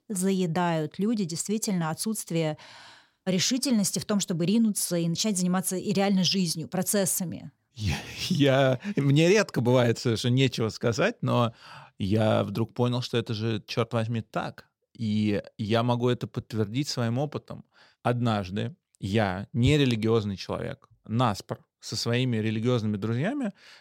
заедают люди. Действительно, отсутствие решительности в том, чтобы ринуться и начать заниматься и реальной жизнью, процессами. Я, я, мне редко бывает совершенно нечего сказать, но я вдруг понял, что это же, черт возьми, так. И я могу это подтвердить своим опытом. Однажды я не религиозный человек наспор со своими религиозными друзьями